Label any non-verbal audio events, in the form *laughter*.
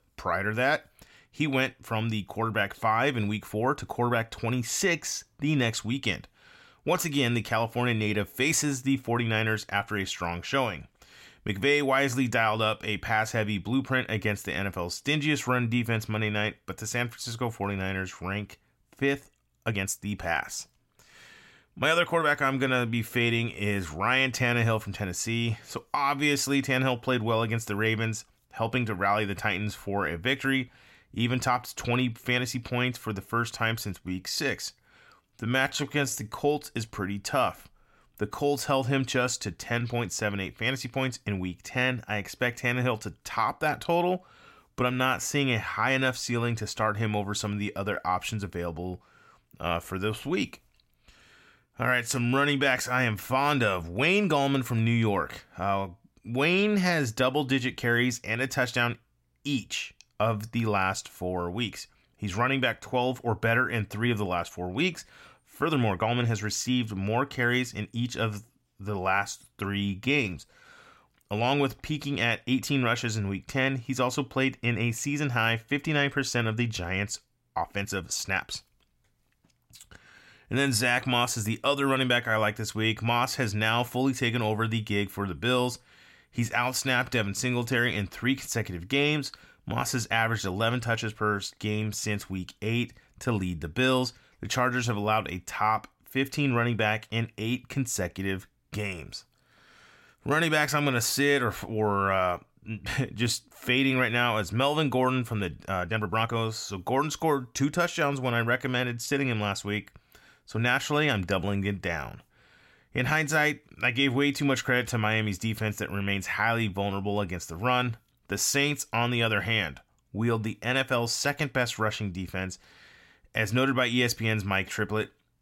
Prior to that, he went from the quarterback five in week four to quarterback 26 the next weekend. Once again, the California native faces the 49ers after a strong showing. McVeigh wisely dialed up a pass heavy blueprint against the NFL's stingiest run defense Monday night, but the San Francisco 49ers rank fifth against the pass. My other quarterback I'm going to be fading is Ryan Tannehill from Tennessee. So obviously, Tannehill played well against the Ravens. Helping to rally the Titans for a victory, even topped 20 fantasy points for the first time since week six. The matchup against the Colts is pretty tough. The Colts held him just to 10.78 fantasy points in week 10. I expect Tannehill to top that total, but I'm not seeing a high enough ceiling to start him over some of the other options available uh, for this week. All right, some running backs I am fond of Wayne Gallman from New York. Uh, Wayne has double digit carries and a touchdown each of the last four weeks. He's running back 12 or better in three of the last four weeks. Furthermore, Gallman has received more carries in each of the last three games. Along with peaking at 18 rushes in week 10, he's also played in a season high 59% of the Giants' offensive snaps. And then Zach Moss is the other running back I like this week. Moss has now fully taken over the gig for the Bills. He's outsnapped Devin Singletary in three consecutive games. Moss has averaged 11 touches per game since week eight to lead the Bills. The Chargers have allowed a top 15 running back in eight consecutive games. Running backs I'm going to sit or, or uh, *laughs* just fading right now is Melvin Gordon from the uh, Denver Broncos. So Gordon scored two touchdowns when I recommended sitting him last week. So naturally, I'm doubling it down. In hindsight, I gave way too much credit to Miami's defense that remains highly vulnerable against the run. The Saints, on the other hand, wield the NFL's second best rushing defense. As noted by ESPN's Mike Triplett,